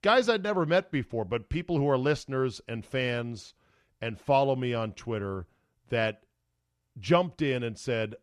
Guys I'd never met before, but people who are listeners and fans and follow me on Twitter that jumped in and said,